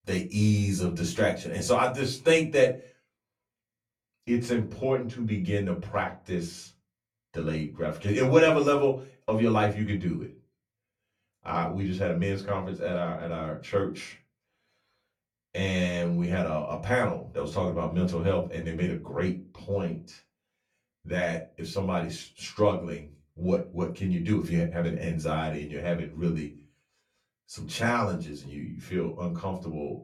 the ease of distraction and so i just think that it's important to begin to practice delayed gratification at whatever level of your life you can do it uh, we just had a men's conference at our at our church and we had a, a panel that was talking about mental health, and they made a great point that if somebody's struggling, what what can you do? If you're having an anxiety and you're having really some challenges and you, you feel uncomfortable,